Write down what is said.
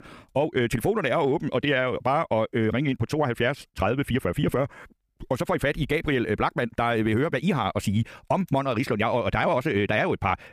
Og øh, telefonerne er åben, og det er jo bare at øh, ringe ind på 72 30 44 44. Og så får I fat i Gabriel øh, Blakmann, der øh, vil høre, hvad I har at sige om Monad og Rislund, ja, og, og der er jo også, øh, der er jo et par